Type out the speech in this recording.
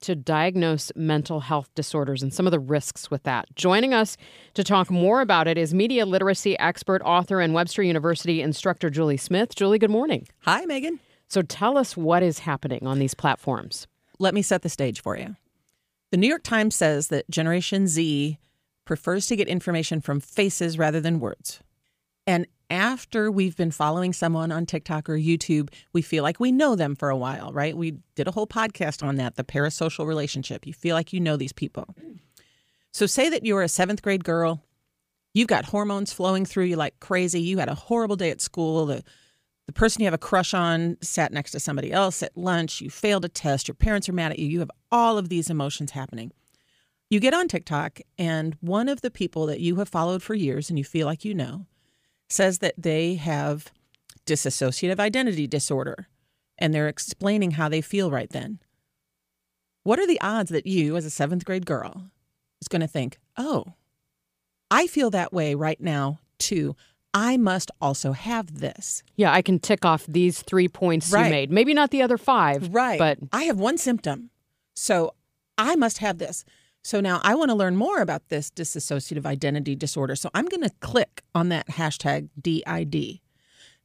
to diagnose mental health disorders and some of the risks with that. Joining us to talk more about it is media literacy expert, author, and Webster University instructor Julie Smith. Julie, good morning. Hi, Megan. So tell us what is happening on these platforms. Let me set the stage for you. The New York Times says that Generation Z prefers to get information from faces rather than words. And after we've been following someone on TikTok or YouTube, we feel like we know them for a while, right? We did a whole podcast on that the parasocial relationship. You feel like you know these people. So, say that you're a seventh grade girl, you've got hormones flowing through you like crazy, you had a horrible day at school. The, the person you have a crush on sat next to somebody else at lunch, you failed a test, your parents are mad at you, you have all of these emotions happening. You get on TikTok and one of the people that you have followed for years and you feel like you know says that they have dissociative identity disorder and they're explaining how they feel right then. What are the odds that you, as a seventh grade girl, is going to think, oh, I feel that way right now too? I must also have this. Yeah, I can tick off these three points right. you made. Maybe not the other five. Right. But I have one symptom. So I must have this. So now I want to learn more about this dissociative identity disorder. So I'm going to click on that hashtag DID.